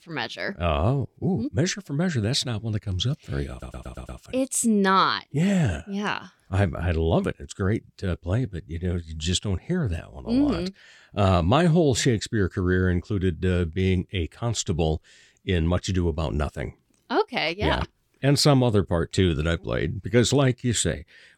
for measure oh ooh, mm-hmm. measure for measure that's not one that comes up very often it's not yeah yeah I, I love it it's great to play but you know you just don't hear that one a mm-hmm. lot uh, my whole shakespeare career included uh, being a constable in much ado about nothing Okay, yeah. yeah. And some other part too that I played, because, like you say,